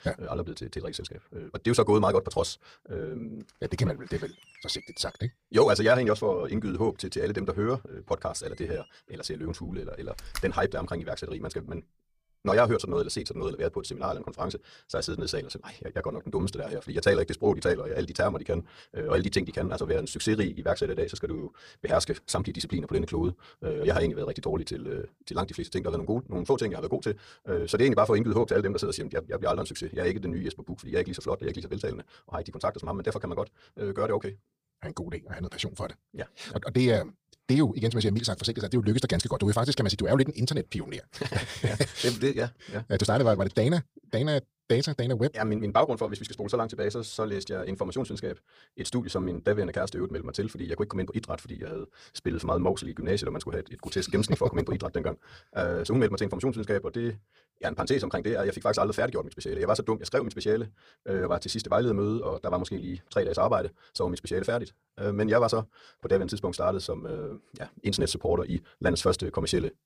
Ja. Øh, aldrig blevet til, til et rigtigt selskab. Øh, og det er jo så gået meget godt på trods. Øh, ja, det kan man vel, det er vel så sagt, ikke? jo altså jeg har egentlig også fået indgydet håb til til alle dem der hører øh, podcast eller det her eller ser løvens hule eller eller den hype der er omkring iværksætteri man skal man når jeg har hørt sådan noget, eller set sådan noget, eller været på et seminar eller en konference, så har jeg siddet nede i salen og siger: nej, jeg er godt nok den dummeste, der her, fordi jeg taler ikke det sprog, de taler, og alle de termer, de kan, og alle de ting, de kan, altså at være en succesrig iværksætter i dag, så skal du beherske samtlige discipliner på denne klode, og jeg har egentlig været rigtig dårlig til til langt de fleste ting. Der har været nogle, gode, nogle få ting, jeg har været god til. så det er egentlig bare for at indgive håb til alle dem, der sidder og siger, at jeg, jeg bliver aldrig en succes. Jeg er ikke den nye Jesper Buk, fordi jeg er ikke lige så flot, og jeg er ikke lige så veltalende, og har ikke de kontakter som ham, men derfor kan man godt gøre det okay. Ha' en god dag, og have noget passion for det. Ja. og, og, det, det er... Det jo, igen som jeg siger, mildt sagt forsigtigt sagt, det, det er jo lykkedes dig ganske godt. Du er jo faktisk, kan man sige, du er jo lidt en internetpioner. ja, det, det, ja, ja. ja du startede, var, var det Dana? Dana Data, Dana Web. Ja, min, min baggrund for, hvis vi skal spole så langt tilbage, så, så læste jeg informationsvidenskab. Et studie, som min daværende kæreste øvede meldte mig til, fordi jeg kunne ikke komme ind på idræt, fordi jeg havde spillet for meget morsel i gymnasiet, og man skulle have et, et grotesk gennemsnit for at komme ind på idræt dengang. Uh, så hun meldte mig til informationsvidenskab, og det... Ja, en parentes omkring det er, at jeg fik faktisk aldrig færdiggjort mit speciale. Jeg var så dum, jeg skrev mit speciale, jeg øh, var til sidste vejledermøde, og der var måske lige tre dages arbejde, så var mit speciale færdigt. Øh, men jeg var så på daværende tidspunkt startet som øh, ja, internetsupporter i landets første kommersielle